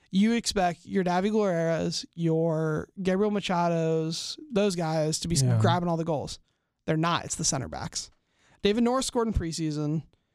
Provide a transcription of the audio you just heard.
you expect your Davi Gloreras, your Gabriel Machados, those guys to be yeah. grabbing all the goals. They're not. It's the center backs. David Norris scored in preseason.